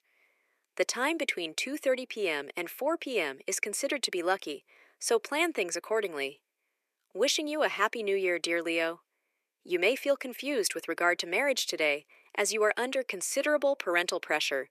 The time between 2:30 PM and 4 PM is considered to be lucky, so plan things accordingly. Wishing you a happy new year, dear Leo. You may feel confused with regard to marriage today as you are under considerable parental pressure.